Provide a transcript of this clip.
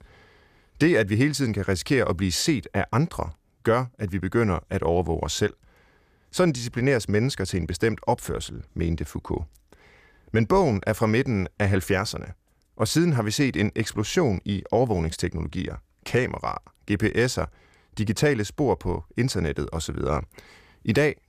Det, at vi hele tiden kan risikere at blive set af andre, gør, at vi begynder at overvåge os selv. Sådan disciplineres mennesker til en bestemt opførsel, mente Foucault. Men bogen er fra midten af 70'erne. Og siden har vi set en eksplosion i overvågningsteknologier, kameraer, GPS'er, digitale spor på internettet osv. I dag